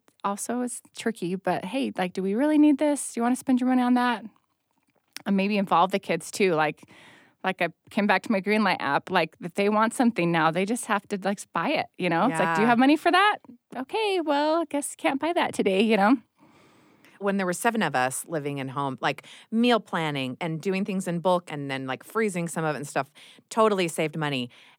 also is tricky. But hey, like, do we really need this? Do you want to spend your money on that? And maybe involve the kids too. Like, like I came back to my Greenlight app. Like, if they want something now, they just have to like buy it. You know, yeah. it's like, do you have money for that? Okay, well, I guess you can't buy that today. You know when there were 7 of us living in home like meal planning and doing things in bulk and then like freezing some of it and stuff totally saved money